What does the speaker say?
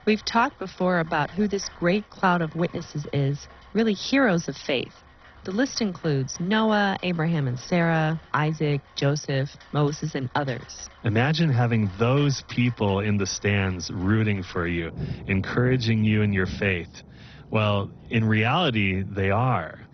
We've talked before about who this great cloud of witnesses is, really heroes of faith. The list includes Noah, Abraham and Sarah, Isaac, Joseph, Moses, and others. Imagine having those people in the stands rooting for you, encouraging you in your faith. Well, in reality, they are.